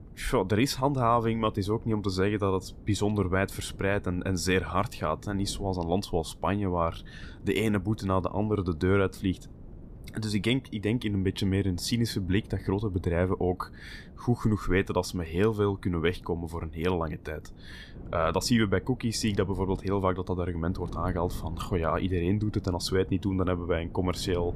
er is handhaving, maar het is ook niet om te zeggen dat het bijzonder wijdverspreid en, en zeer hard gaat. En niet zoals een land zoals Spanje, waar de ene boete na de andere de deur uitvliegt. Dus ik denk, ik denk in een beetje meer een cynische blik dat grote bedrijven ook goed genoeg weten dat ze met heel veel kunnen wegkomen voor een hele lange tijd. Uh, dat zien we bij cookies. Zie ik dat bijvoorbeeld heel vaak dat dat argument wordt aangehaald van: goh ja, iedereen doet het. En als wij het niet doen, dan hebben wij een commercieel.